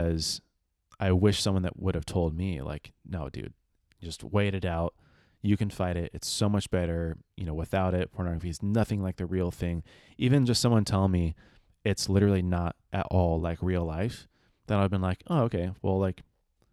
I wish someone that would have told me, like, no, dude, just wait it out. You can fight it. It's so much better. You know, without it, pornography is nothing like the real thing. Even just someone tell me it's literally not at all like real life, then I've been like, oh, okay. Well like